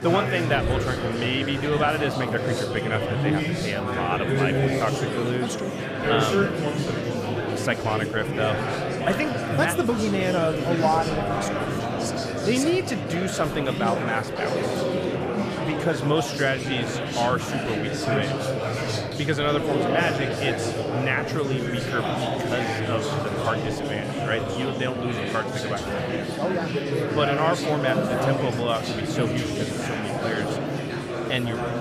The one thing that Voltron can maybe do about it is make their creature big enough that they have to pay a lot of life with Toxic Deluge. That's true. Um, Cyclonic Rift, though. I think. Math, That's the boogeyman of a lot of different strategies. They so. need to do something about Mass Bounce. Because most strategies are super weak to it. Because in other forms of magic, it's naturally weaker because of the card disadvantage, right? You don't, they don't lose the cards; they go back to their hand. Oh yeah. But in our format, the tempo blowout can be so huge because it's so many players, and your